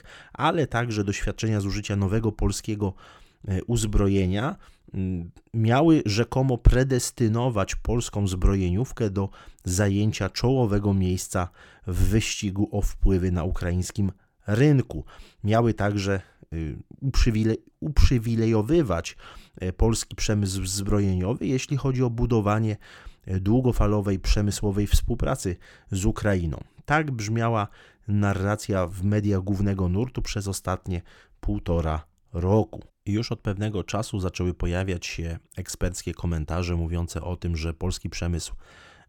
ale także doświadczenia z użycia nowego polskiego uzbrojenia miały rzekomo predestynować polską zbrojeniówkę do zajęcia czołowego miejsca w wyścigu o wpływy na ukraińskim rynku. Miały także uprzywilejowywać polski przemysł zbrojeniowy, jeśli chodzi o budowanie długofalowej przemysłowej współpracy z Ukrainą. Tak brzmiała narracja w mediach głównego nurtu przez ostatnie półtora Roku. I już od pewnego czasu zaczęły pojawiać się eksperckie komentarze mówiące o tym, że polski przemysł